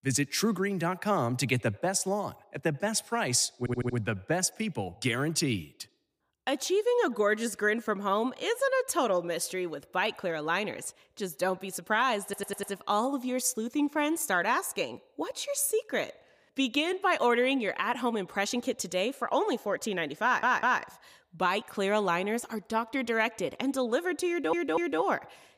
visit truegreen.com to get the best lawn at the best price with the best people guaranteed achieving a gorgeous grin from home isn't a total mystery with bite clear aligners just don't be surprised if all of your sleuthing friends start asking what's your secret Begin by ordering your at-home impression kit today for only $14.95. Byte Clear Aligners are doctor directed and delivered to your door.